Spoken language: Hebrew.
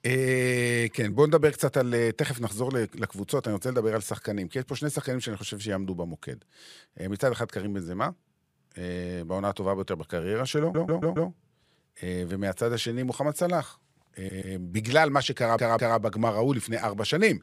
Uh, כן, בואו נדבר קצת על... Uh, תכף נחזור לקבוצות, אני רוצה לדבר על שחקנים. כי יש פה שני שחקנים שאני חושב שיעמדו במוקד. Uh, מצד אחד קרים בזה מה? Uh, בעונה הטובה ביותר בקריירה שלו. Uh, ומהצד השני מוחמד סלאח. Uh, בגלל מה שקרה בגמר ההוא לפני ארבע שנים.